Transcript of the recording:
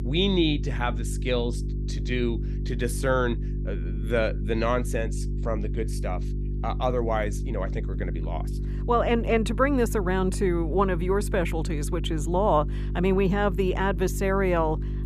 We need to have the skills to do to discern the the nonsense from the good stuff. Uh, otherwise you know i think we're going to be lost well and, and to bring this around to one of your specialties which is law i mean we have the adversarial